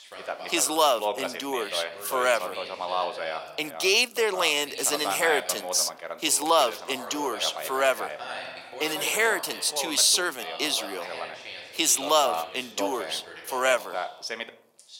his love endures forever. And gave their land as an inheritance. His love endures forever. An inheritance to his servant Israel. His love endures forever.